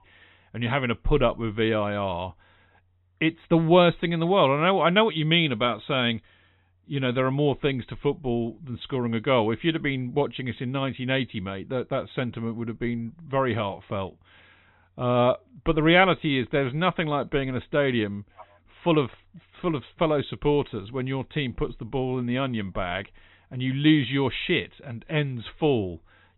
and you're having to put up with vir, it's the worst thing in the world. I know. I know what you mean about saying, you know, there are more things to football than scoring a goal. If you'd have been watching us in 1980, mate, that that sentiment would have been very heartfelt. Uh, but the reality is, there's nothing like being in a stadium. Full of full of fellow supporters. When your team puts the ball in the onion bag, and you lose your shit and ends full,